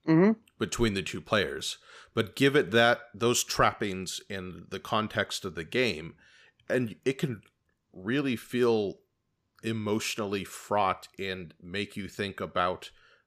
mm-hmm. between the two players. But give it that, those trappings in the context of the game, and it can, really feel emotionally fraught and make you think about